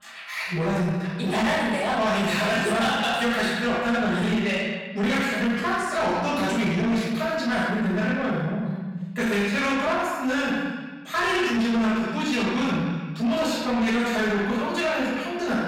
아, 몰라도 됩니다. 이미 알았는데요? 아, 어, 이미 알았지만, 기억하실 필요 없다는 거예요, 우리. 네. 우리가 다를 프랑스가 어떤 가족의 유형에 속하는지만 알면 된다는 거예요. 음, 음. 그러니까 대체로 프랑스는 파리를 중심으로 한 북부 지역은 부모 자식 관계가 자유롭고 형제간에도 평등한